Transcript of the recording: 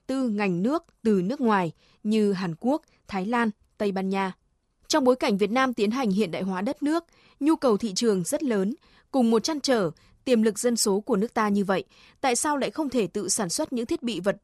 tư ngành nước từ nước ngoài như Hàn Quốc, Thái Lan, Tây Ban Nha. Trong bối cảnh Việt Nam tiến hành hiện đại hóa đất nước, nhu cầu thị trường rất lớn, cùng một trăn trở tiềm lực dân số của nước ta như vậy, tại sao lại không thể tự sản xuất những thiết bị vật